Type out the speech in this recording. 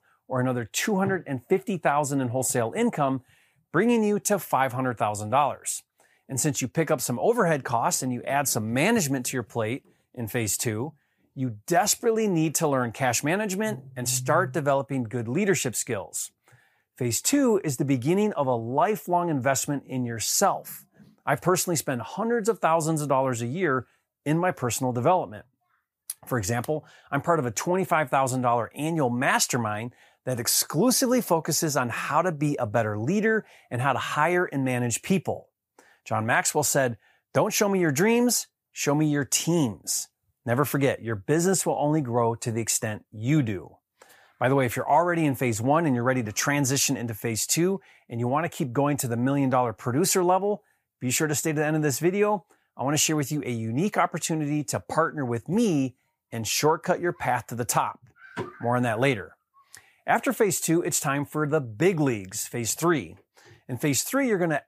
or another 250,000 in wholesale income bringing you to $500,000. And since you pick up some overhead costs and you add some management to your plate in phase 2, you desperately need to learn cash management and start developing good leadership skills. Phase 2 is the beginning of a lifelong investment in yourself. I personally spend hundreds of thousands of dollars a year in my personal development. For example, I'm part of a $25,000 annual mastermind that exclusively focuses on how to be a better leader and how to hire and manage people. John Maxwell said, Don't show me your dreams, show me your teams. Never forget, your business will only grow to the extent you do. By the way, if you're already in phase one and you're ready to transition into phase two and you wanna keep going to the million dollar producer level, be sure to stay to the end of this video. I want to share with you a unique opportunity to partner with me and shortcut your path to the top. More on that later. After phase 2, it's time for the big leagues, phase 3. In phase 3, you're going to